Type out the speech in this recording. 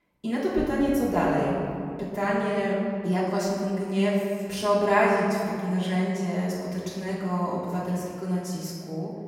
I na to pytanie, co dalej? Pytanie, jak właśnie ten gniew przeobrazić w takie narzędzie skutecznego obywatelskiego nacisku?